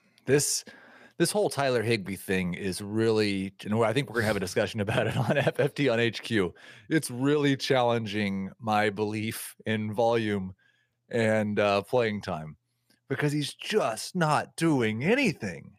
This this whole Tyler Higby thing is really you know, I think we're going to have a discussion about it on FFT on HQ It's really challenging my belief in volume and uh, playing time because he's just not doing anything